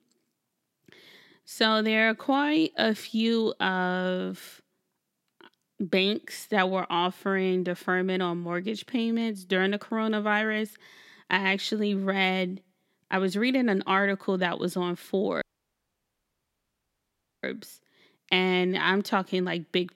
So there are quite a few of. Banks that were offering deferment on mortgage payments during the coronavirus, I actually read. I was reading an article that was on Forbes, and I'm talking like big